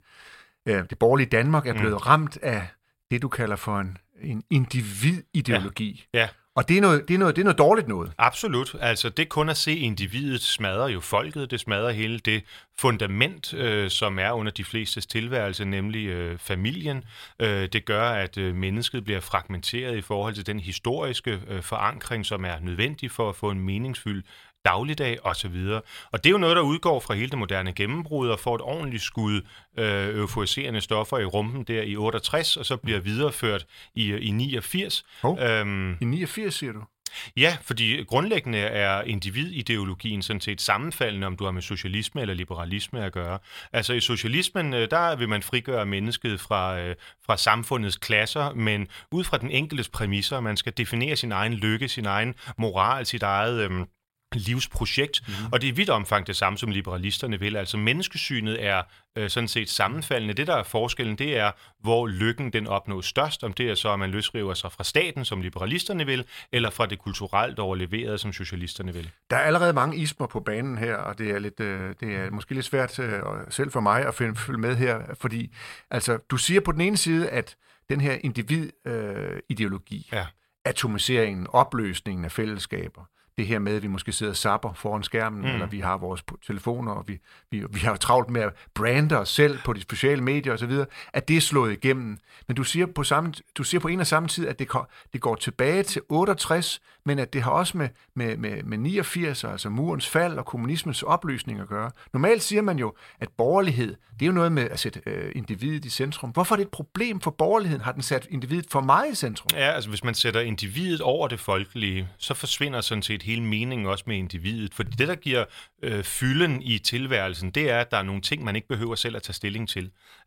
det borgerlige Danmark er blevet ramt af det du kalder for en individideologi. Ja. Ja. Og det er, noget, det, er noget, det er noget dårligt noget. Absolut. Altså, det kun at se individet smadrer jo folket, det smadrer hele det fundament, øh, som er under de flestes tilværelse, nemlig øh, familien. Øh, det gør, at øh, mennesket bliver fragmenteret i forhold til den historiske øh, forankring, som er nødvendig for at få en meningsfyldt dagligdag og så videre. Og det er jo noget, der udgår fra hele det moderne gennembrud og får et ordentligt skud øh, euforiserende stoffer i rumpen der i 68 og så bliver mm. videreført i, i 89. I oh, øhm, 89 siger du? Ja, fordi grundlæggende er individideologien sådan set sammenfaldende, om du har med socialisme eller liberalisme at gøre. Altså i socialismen, der vil man frigøre mennesket fra, øh, fra samfundets klasser, men ud fra den enkeltes præmisser, man skal definere sin egen lykke, sin egen moral, sit eget... Øh, livsprojekt, og det er i vidt omfang det samme, som liberalisterne vil, altså menneskesynet er øh, sådan set sammenfaldende. Det, der er forskellen, det er, hvor lykken den opnås størst, om det er så, at man løsriver sig fra staten, som liberalisterne vil, eller fra det kulturelt overleverede, som socialisterne vil. Der er allerede mange ismer på banen her, og det er, lidt, øh, det er måske lidt svært, øh, selv for mig, at følge med her, fordi altså, du siger på den ene side, at den her individideologi, øh, ja. atomiseringen, opløsningen af fællesskaber, det her med, at vi måske sidder og zapper foran skærmen, mm. eller vi har vores telefoner, og vi, vi, vi, har travlt med at brande os selv på de sociale medier osv., at det er slået igennem. Men du siger på, samme, du siger på en og samme tid, at det, det går tilbage til 68, men at det har også med, med, med, med 89, altså murens fald og kommunismens oplysning at gøre. Normalt siger man jo, at borgerlighed, det er jo noget med at sætte øh, individet i centrum. Hvorfor er det et problem for borgerligheden? Har den sat individet for meget i centrum? Ja, altså hvis man sætter individet over det folkelige, så forsvinder sådan set hele meningen også med individet. for det, der giver øh, fylden i tilværelsen, det er, at der er nogle ting, man ikke behøver selv at tage stilling til.